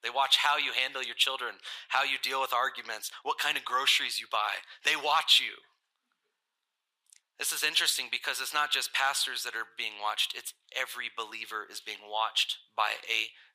They watch how you handle your children, how you deal with arguments, what kind of groceries you buy. They watch you. This is interesting because it's not just pastors that are being watched, it's every believer is being watched by a